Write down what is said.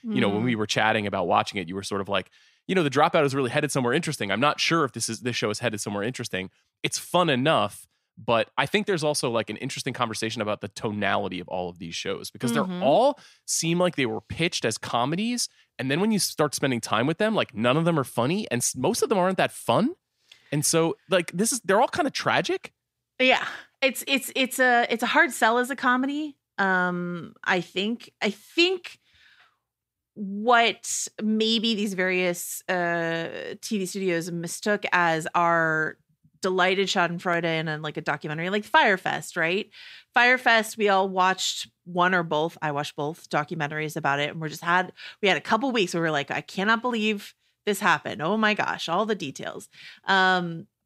you know when we were chatting about watching it you were sort of like you know the dropout is really headed somewhere interesting i'm not sure if this is this show is headed somewhere interesting it's fun enough but i think there's also like an interesting conversation about the tonality of all of these shows because mm-hmm. they're all seem like they were pitched as comedies and then when you start spending time with them like none of them are funny and most of them aren't that fun and so like this is they're all kind of tragic yeah it's it's it's a it's a hard sell as a comedy um i think i think what maybe these various uh tv studios mistook as our Delighted Schadenfreude in and like a documentary like Firefest, right? Firefest, we all watched one or both. I watched both documentaries about it. And we're just had we had a couple weeks where we're like, I cannot believe this happened. Oh my gosh, all the details. Um,